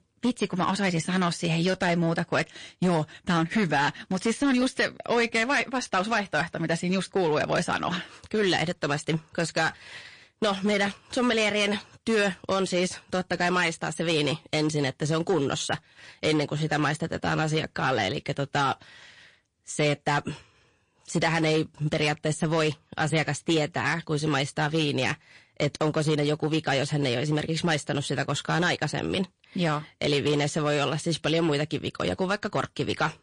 Vitsi, kun mä osaisin sanoa siihen jotain muuta kuin, että joo, tämä on hyvää. Mutta siis se on just se oikea vai- vastausvaihtoehto, mitä siinä just kuuluu ja voi sanoa. Kyllä, ehdottomasti. Koska no, meidän sommelierien työ on siis totta kai maistaa se viini ensin, että se on kunnossa ennen kuin sitä maistetaan asiakkaalle. Eli tota, se, että sitähän ei periaatteessa voi asiakas tietää, kun se maistaa viiniä, että onko siinä joku vika, jos hän ei ole esimerkiksi maistanut sitä koskaan aikaisemmin. Joo. Eli viinessä voi olla siis paljon muitakin vikoja kuin vaikka korkkivika,